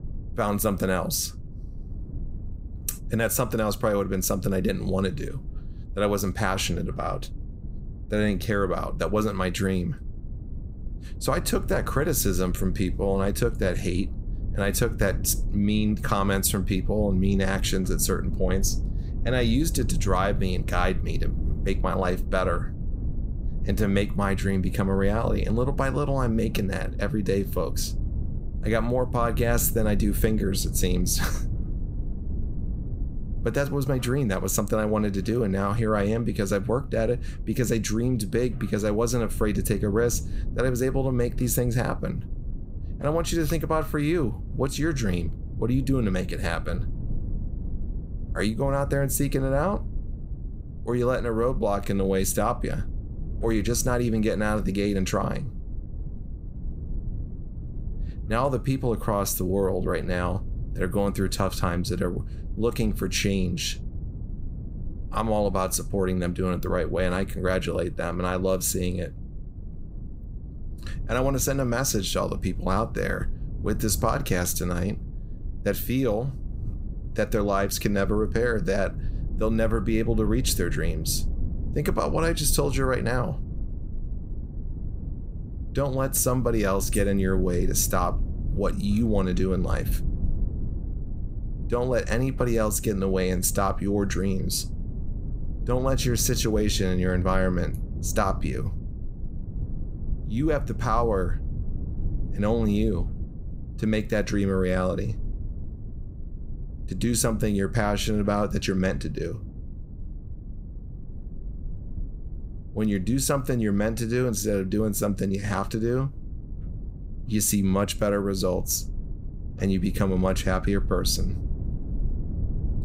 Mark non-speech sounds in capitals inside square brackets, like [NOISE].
found something else. And that something else probably would have been something I didn't want to do that I wasn't passionate about. That I didn't care about, that wasn't my dream. So I took that criticism from people and I took that hate and I took that mean comments from people and mean actions at certain points. And I used it to drive me and guide me to make my life better and to make my dream become a reality. And little by little, I'm making that every day, folks. I got more podcasts than I do fingers, it seems. [LAUGHS] But that was my dream. That was something I wanted to do. And now here I am because I've worked at it, because I dreamed big, because I wasn't afraid to take a risk, that I was able to make these things happen. And I want you to think about it for you what's your dream? What are you doing to make it happen? Are you going out there and seeking it out? Or are you letting a roadblock in the way stop you? Or are you just not even getting out of the gate and trying? Now, the people across the world right now, that are going through tough times, that are looking for change. I'm all about supporting them, doing it the right way, and I congratulate them, and I love seeing it. And I wanna send a message to all the people out there with this podcast tonight that feel that their lives can never repair, that they'll never be able to reach their dreams. Think about what I just told you right now. Don't let somebody else get in your way to stop what you wanna do in life. Don't let anybody else get in the way and stop your dreams. Don't let your situation and your environment stop you. You have the power, and only you, to make that dream a reality, to do something you're passionate about that you're meant to do. When you do something you're meant to do instead of doing something you have to do, you see much better results and you become a much happier person.